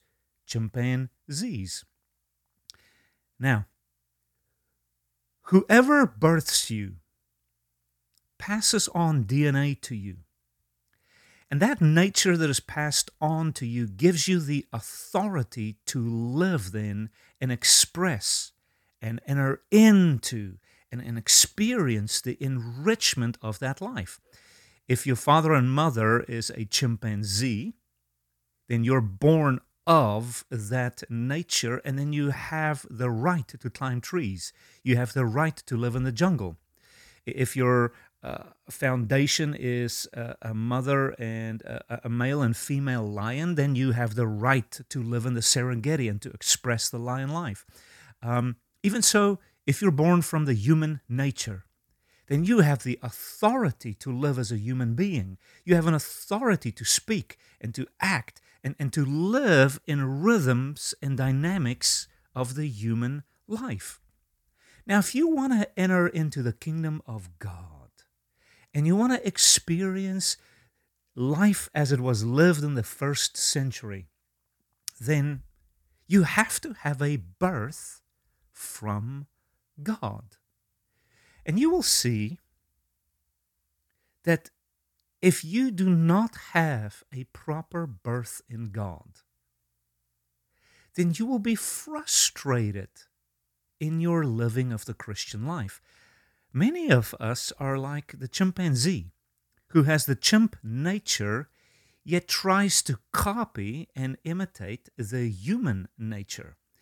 chimpanzees. Now, whoever births you. Passes on DNA to you. And that nature that is passed on to you gives you the authority to live, then, and express and enter into and experience the enrichment of that life. If your father and mother is a chimpanzee, then you're born of that nature, and then you have the right to climb trees. You have the right to live in the jungle. If you're uh, foundation is a, a mother and a, a male and female lion, then you have the right to live in the Serengeti and to express the lion life. Um, even so, if you're born from the human nature, then you have the authority to live as a human being. You have an authority to speak and to act and, and to live in rhythms and dynamics of the human life. Now, if you want to enter into the kingdom of God, and you want to experience life as it was lived in the first century, then you have to have a birth from God. And you will see that if you do not have a proper birth in God, then you will be frustrated in your living of the Christian life. Many of us are like the chimpanzee who has the chimp nature yet tries to copy and imitate the human nature.